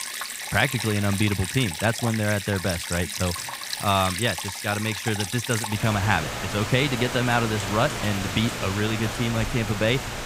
practically an unbeatable team that's when they're at their best right so um, yeah, just got to make sure that this doesn't become a habit. It's okay to get them out of this rut and to beat a really good team like Tampa Bay.